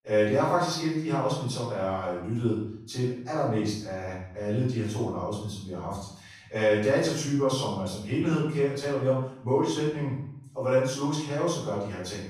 Det er faktisk et af de her afsnit, som er lyttet til allermest af alle de her 200 afsnit, som vi har haft. Datatyper som, som helhed taler vi om, målsætning og hvordan zoologisk have så gør de her ting.